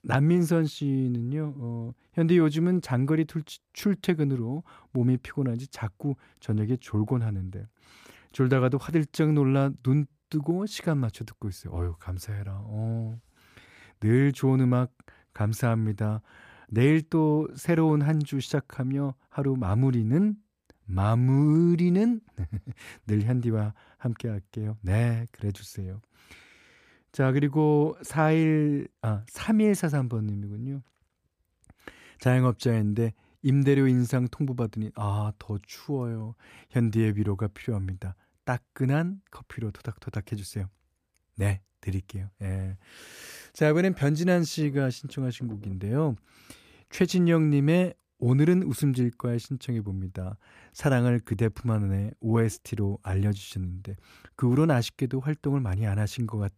난민선 씨는요. 어, 현대 요즘은 장거리 출퇴근으로 몸이 피곤한지 자꾸 저녁에 졸곤 하는데. 졸다가도 화들짝 놀라 눈 뜨고 시간 맞춰 듣고 있어요. 어유 감사해라. 어. 늘 좋은 음악, 감사합니다. 내일 또 새로운 한주 시작하며 하루 마무리는? 마무리는? 늘 현디와 함께 할게요. 네, 그래 주세요. 자, 그리고 4일, 아, 3143번님이군요. 자영업자인데 임대료 인상 통보받으니, 아, 더 추워요. 현디의 위로가 필요합니다. 따끈한 커피로 토닥토닥 해주세요. 네, 드릴게요. 예. 자, 이번엔 변진환 씨가 신청하신 곡인데요. 최진영 님의 "오늘은 웃음질과" 신청해 봅니다. 사랑을 그대 품안에 OST로 알려주셨는데, 그 후로는 아쉽게도 활동을 많이 안 하신 것